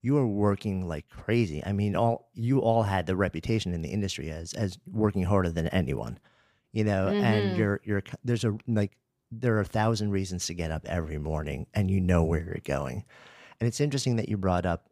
you're working like crazy i mean all you all had the reputation in the industry as as working harder than anyone you know mm-hmm. and you're you're there's a like there are a thousand reasons to get up every morning and you know where you're going and it's interesting that you brought up